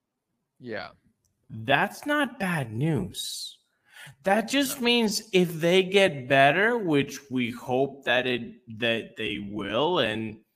Yeah, that's not bad news that just no. means if they get better which we hope that it that they will and